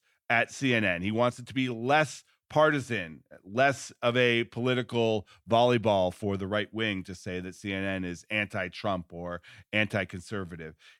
at CNN, he wants it to be less. Partisan, less of a political volleyball for the right wing to say that CNN is anti Trump or anti conservative.